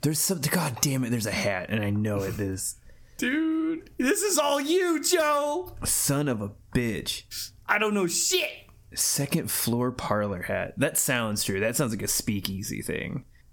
There's some. The, God damn it! There's a hat, and I know it is. Dude, this is all you, Joe. Son of a bitch! I don't know shit. Second floor parlor hat. That sounds true. That sounds like a speakeasy thing,